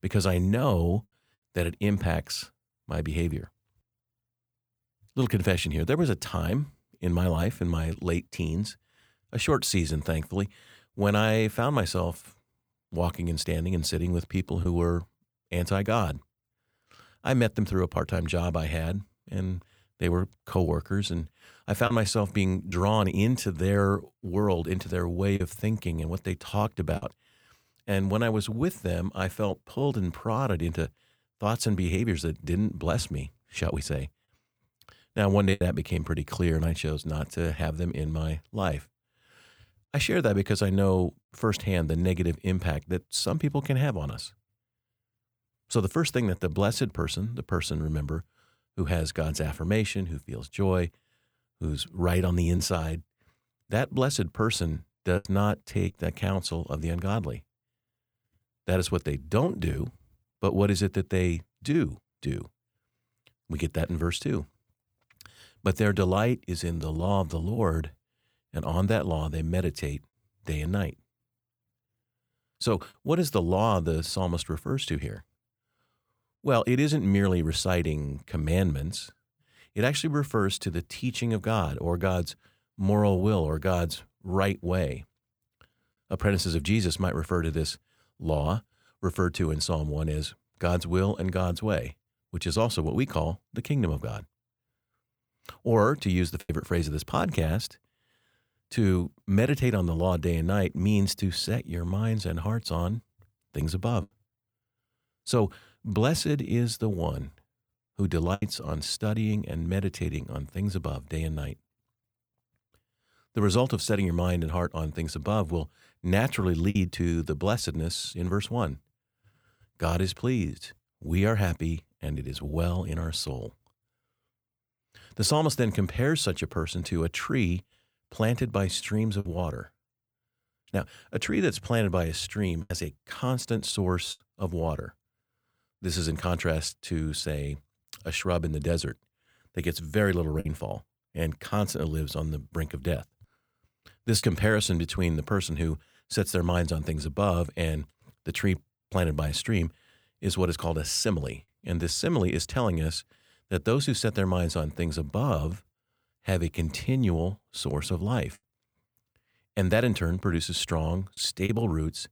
because I know that it impacts my behavior. Little confession here there was a time in my life, in my late teens, a short season, thankfully, when I found myself walking and standing and sitting with people who were anti god. i met them through a part time job i had and they were coworkers and i found myself being drawn into their world into their way of thinking and what they talked about and when i was with them i felt pulled and prodded into thoughts and behaviors that didn't bless me shall we say. now one day that became pretty clear and i chose not to have them in my life i share that because i know firsthand the negative impact that some people can have on us. So, the first thing that the blessed person, the person, remember, who has God's affirmation, who feels joy, who's right on the inside, that blessed person does not take the counsel of the ungodly. That is what they don't do, but what is it that they do do? We get that in verse 2. But their delight is in the law of the Lord, and on that law they meditate day and night. So, what is the law the psalmist refers to here? Well, it isn't merely reciting commandments. It actually refers to the teaching of God or God's moral will or God's right way. Apprentices of Jesus might refer to this law referred to in Psalm 1 as God's will and God's way, which is also what we call the kingdom of God. Or, to use the favorite phrase of this podcast, to meditate on the law day and night means to set your minds and hearts on things above. So, Blessed is the one who delights on studying and meditating on things above day and night. The result of setting your mind and heart on things above will naturally lead to the blessedness in verse 1. God is pleased, we are happy, and it is well in our soul. The psalmist then compares such a person to a tree planted by streams of water. Now, a tree that's planted by a stream has a constant source of water. This is in contrast to, say, a shrub in the desert that gets very little rainfall and constantly lives on the brink of death. This comparison between the person who sets their minds on things above and the tree planted by a stream is what is called a simile. And this simile is telling us that those who set their minds on things above have a continual source of life. And that in turn produces strong, stable roots